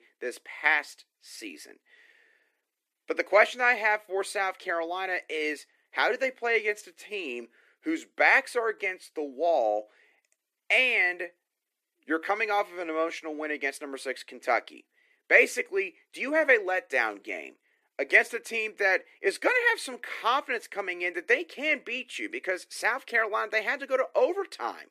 this past season. but the question i have for south carolina is how do they play against a team whose backs are against the wall and you're coming off of an emotional win against number six kentucky? basically, do you have a letdown game? Against a team that is going to have some confidence coming in that they can beat you because South Carolina, they had to go to